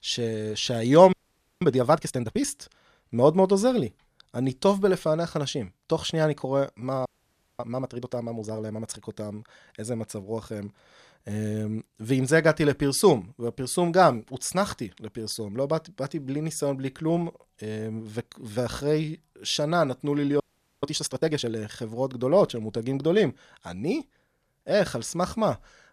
ש, שהיום בדיעבד כסטנדאפיסט, מאוד מאוד עוזר לי. אני טוב בלפענח אנשים, תוך שנייה אני קורא מה, מה מטריד אותם, מה מוזר להם, מה מצחיק אותם, איזה מצב רוח הם. ועם זה הגעתי לפרסום, והפרסום גם, הוצנחתי לפרסום, לא באת, באתי בלי ניסיון, בלי כלום, ו- ואחרי שנה נתנו לי להיות איש אסטרטגיה של חברות גדולות, של מותגים גדולים. אני? איך? על סמך מה?